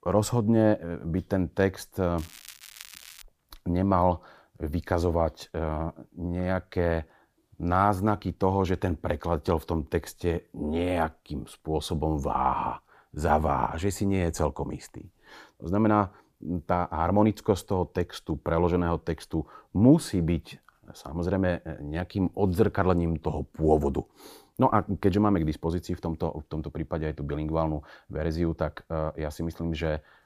rozhodne by ten text nemal vykazovať nejaké náznaky toho, že ten prekladateľ v tom texte nejakým spôsobom váha, zaváha, že si nie je celkom istý. To znamená, tá harmonickosť toho textu, preloženého textu, musí byť samozrejme nejakým odzrkadlením toho pôvodu. No a keďže máme k dispozícii v tomto, v tomto prípade aj tú bilinguálnu verziu, tak uh, ja si myslím, že